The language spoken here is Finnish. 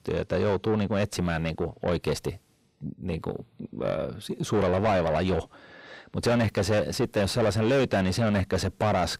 joutuu niin kuin, etsimään niin kuin, oikeasti niin kuin, suurella vaivalla jo. Mutta se on ehkä se, sitten jos sellaisen löytää, niin se on ehkä se paras